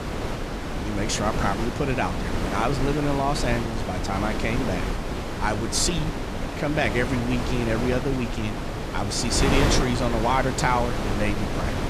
let me make sure i properly put it out there, when i was living in los angeles by the time i came back, i would see, I'd come back every weekend, every other weekend, i would see city of trees on the water tower and made me proud.